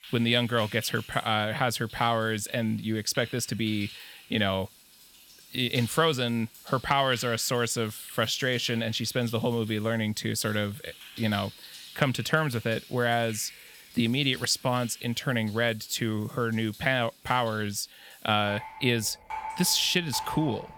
when the young girl gets her uh, has her powers and you expect this to be you know in frozen her powers are a source of frustration and she spends the whole movie learning to sort of you know come to terms with it whereas the immediate response in turning red to her new powers uh is this shit is cool